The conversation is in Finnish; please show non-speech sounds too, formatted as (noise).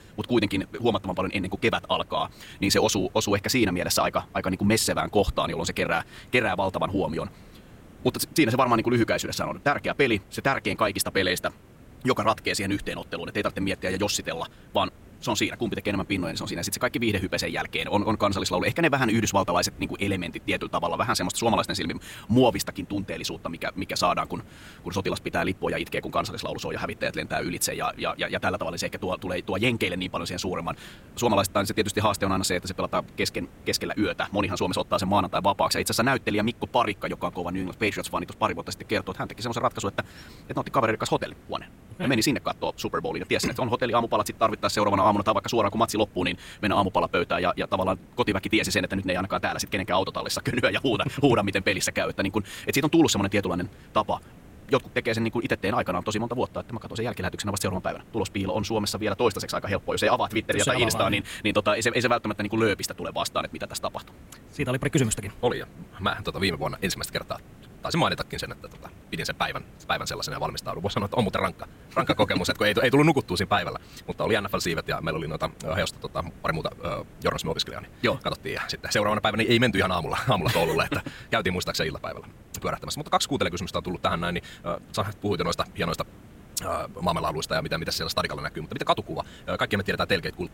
mutta kuitenkin huomattavan paljon ennen kuin kevät alkaa, niin se osuu, osuu ehkä siinä mielessä aika, aika niin messevään kohtaan, jolloin se kerää, kerää valtavan huomion. Mutta siinä se varmaan niin kuin lyhykäisyydessään on tärkeä peli, se tärkein kaikista peleistä joka ratkee siihen yhteenotteluun, että ei tarvitse miettiä ja jossitella, vaan se on siinä. Kumpi tekee enemmän pinnoja, niin se on siinä. Ja sitten se kaikki viihdehype jälkeen on, on, kansallislaulu. Ehkä ne vähän yhdysvaltalaiset niin kuin elementit tietyllä tavalla, vähän semmoista suomalaisten silmin muovistakin tunteellisuutta, mikä, mikä saadaan, kun, kun, sotilas pitää lippua ja itkee, kun kansallislaulu soi ja hävittäjät lentää ylitse. Ja, ja, ja, ja tällä tavalla niin se ehkä tuo, tulee, tuo jenkeille niin paljon siihen suuremman. Suomalaiset niin se tietysti haaste on aina se, että se pelataan kesken, keskellä yötä. Monihan Suomessa ottaa sen maanantai vapaaksi ja itse asiassa näyttelijä Mikko Parikka, joka on kova New England Patriots-fani pari vuotta sitten kertoo, että hän teki semmoisen ratkaisun, että, että ne otti kavereiden kanssa hotellihuoneen. Okay. Ja meni sinne katsoa Super ja tiesi, sen, että on hotelli, aamupalat sitten tarvittaessa seuraavana aamuna tai vaikka suoraan kun matsi loppuu, niin mennä aamupala pöytään. Ja, ja tavallaan kotiväki tiesi sen, että nyt ne ei ainakaan täällä sitten kenenkään autotallissa könyä ja huuda, huuda (laughs) miten pelissä käy. Että niin kun, et siitä on tullut semmoinen tietynlainen tapa. Jotkut tekee sen niin kuin teen aikanaan tosi monta vuotta, että mä katson sen jälkilähetyksenä vasta seuraavan päivänä. Tulospiilo on Suomessa vielä toistaiseksi aika helppoa, jos ei avaa Twitteriä tai Instaa, niin, niin. niin, niin tota, ei, se, ei se välttämättä niin kuin lööpistä tule vastaan, että mitä tässä tapahtuu. Siitä oli pari kysymystäkin. Oli ja tota, viime vuonna ensimmäistä kertaa taisin mainitakin sen, että tota, pidin sen päivän, päivän sellaisena ja valmistaudun. Voisi sanoa, että on muuten rankka. (täntöä) Rankakokemus, kokemus, että kun ei tullut nukuttua siinä päivällä, mutta oli NFL-siivet ja meillä oli noita heosta tota, pari muuta uh, Jornosme opiskelijaa, niin katsottiin ja sitten seuraavana päivänä ei menty ihan aamulla, aamulla koululle, että (täntöä) käytiin muistaakseni iltapäivällä pyörähtämässä. Mutta kaksi kuutele-kysymystä on tullut tähän näin, niin uh, Sanha puhuit jo noista hienoista maailmanlauluista ja miten, mitä se siellä stadikalla näkyy. Mutta mitä katukuva? Kaikkia me tiedetään tailgate